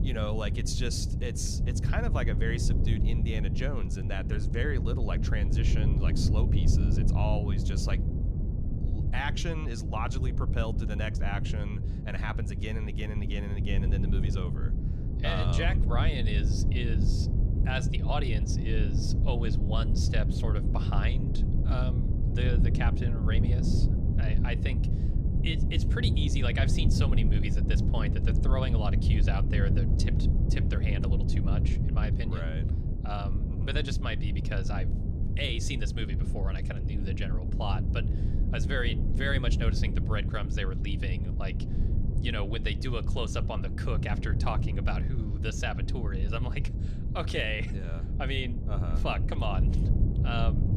you know like it's just it's it's kind of like a very subdued indiana jones in that there's very little like transition, like slow pieces it's always just like action is logically propelled to the next action and it happens again and again and again and again and then the movie's over and, um, and jack ryan is is as the audience is always one step sort of behind um, the the Captain Ramius, I, I think it, it's pretty easy. Like I've seen so many movies at this point that they're throwing a lot of cues out there that tipped tipped their hand a little too much, in my opinion. Right, um, mm-hmm. but that just might be because I've a seen this movie before and I kind of knew the general plot. But I was very very much noticing the breadcrumbs they were leaving, like. You know, when they do a close up on the cook after talking about who the saboteur is, I'm like, okay. Yeah. I mean, uh-huh. fuck, come on. Um,